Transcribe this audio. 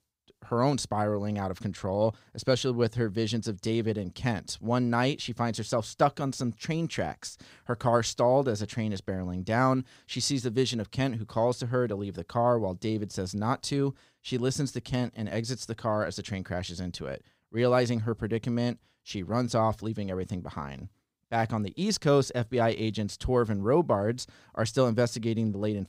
her own spiraling out of control, especially with her visions of David and Kent. One night she finds herself stuck on some train tracks. Her car stalled as a train is barreling down. She sees the vision of Kent who calls to her to leave the car while David says not to. She listens to Kent and exits the car as the train crashes into it. Realizing her predicament, she runs off, leaving everything behind. Back on the East Coast, FBI agents Torv and Robards are still investigating the Leyden in